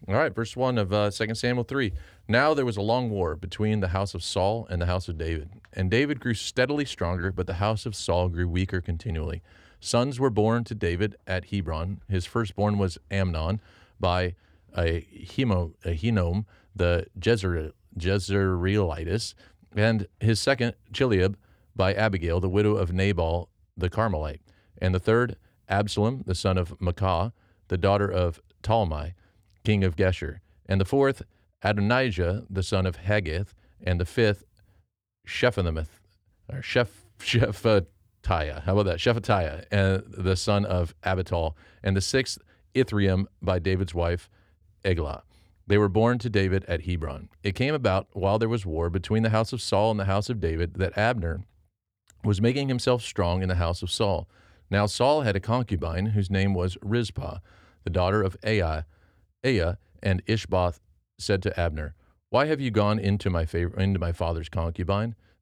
All right, verse one of Second uh, Samuel three. Now there was a long war between the house of Saul and the house of David, and David grew steadily stronger, but the house of Saul grew weaker continually. Sons were born to David at Hebron. His firstborn was Amnon, by a Hemo a hinom, the Jezre Jezreelites. And his second, Chiliab, by Abigail, the widow of Nabal the Carmelite. And the third, Absalom, the son of Makah, the daughter of Talmai, king of Geshur. And the fourth, Adonijah, the son of Hagith. And the fifth, Shephatiah. How about that? Shephatiah, uh, the son of Abital. And the sixth, Ithriam, by David's wife, Eglah. They were born to David at Hebron. It came about while there was war between the house of Saul and the house of David that Abner was making himself strong in the house of Saul. Now Saul had a concubine whose name was Rizpah, the daughter of Ai aya and Ishboth said to Abner, "Why have you gone into my favor into my father's concubine?